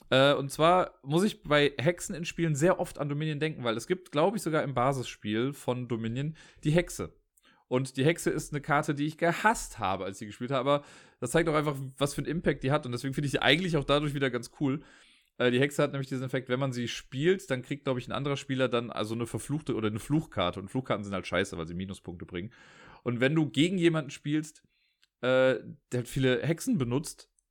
Äh, und zwar muss ich bei Hexen in Spielen sehr oft an Dominion denken, weil es gibt, glaube ich, sogar im Basisspiel von Dominion die Hexe. Und die Hexe ist eine Karte, die ich gehasst habe, als sie gespielt habe. Aber das zeigt auch einfach, was für ein Impact die hat. Und deswegen finde ich sie eigentlich auch dadurch wieder ganz cool. Äh, die Hexe hat nämlich diesen Effekt, wenn man sie spielt, dann kriegt, glaube ich, ein anderer Spieler dann also eine verfluchte oder eine Fluchkarte. Und Fluchkarten sind halt scheiße, weil sie Minuspunkte bringen. Und wenn du gegen jemanden spielst, äh, der viele Hexen benutzt,